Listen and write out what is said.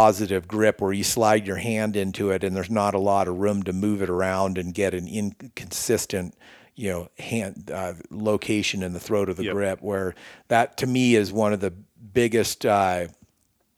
grip where you slide your hand into it and there's not a lot of room to move it around and get an inconsistent you know hand uh, location in the throat of the yep. grip where that to me is one of the biggest uh